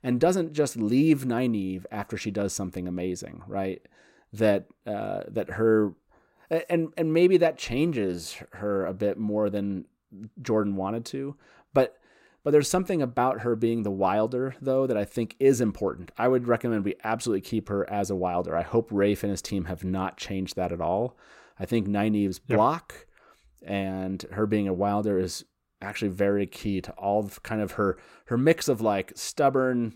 and doesn't just leave naive after she does something amazing, right? That uh, that her, and and maybe that changes her a bit more than Jordan wanted to, but but there's something about her being the wilder though that i think is important i would recommend we absolutely keep her as a wilder i hope rafe and his team have not changed that at all i think Nynaeve's block yeah. and her being a wilder is actually very key to all of kind of her her mix of like stubborn